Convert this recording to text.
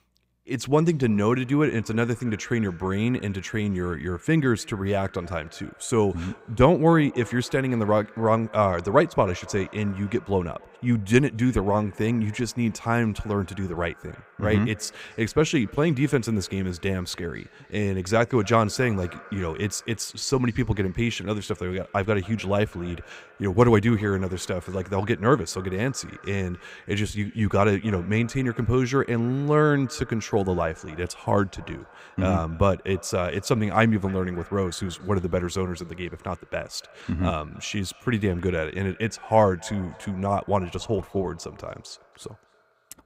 it's one thing to know to do it and it's another thing to train your brain and to train your your fingers to react on time too. So mm-hmm. don't worry if you're standing in the wrong, wrong uh, the right spot I should say and you get blown up. You didn't do the wrong thing, you just need time to learn to do the right thing, right? Mm-hmm. It's especially playing defense in this game is damn scary. And exactly what John's saying like, you know, it's it's so many people get impatient, and other stuff they like, got. I've got a huge life lead. You know, what do I do here and other stuff like they'll get nervous, they'll get antsy and it just you you got to, you know, maintain your composure and learn to control the life lead—it's hard to do, mm-hmm. um, but it's—it's uh, it's something I'm even learning with Rose, who's one of the better zoners in the game, if not the best. Mm-hmm. Um, she's pretty damn good at it, and it, it's hard to—to to not want to just hold forward sometimes. So.